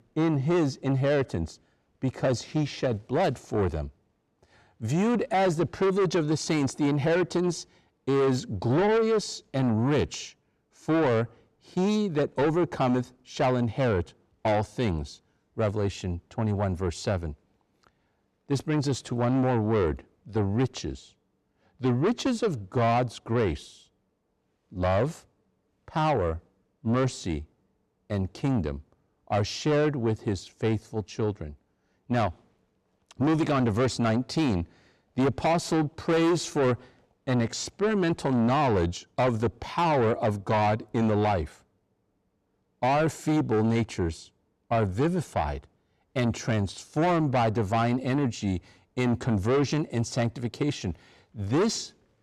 in His inheritance because He shed blood for them. Viewed as the privilege of the saints, the inheritance. Is glorious and rich, for he that overcometh shall inherit all things. Revelation 21, verse 7. This brings us to one more word the riches. The riches of God's grace, love, power, mercy, and kingdom are shared with his faithful children. Now, moving on to verse 19, the apostle prays for an experimental knowledge of the power of god in the life our feeble natures are vivified and transformed by divine energy in conversion and sanctification this